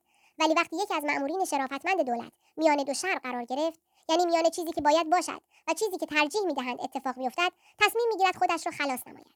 ولی وقتی یکی از معمورین شرافتمند دولت میان دو شر قرار گرفت یعنی میان چیزی که باید باشد و چیزی که ترجیح میدهند اتفاق می افتد، تصمیم میگیرد خودش را خلاص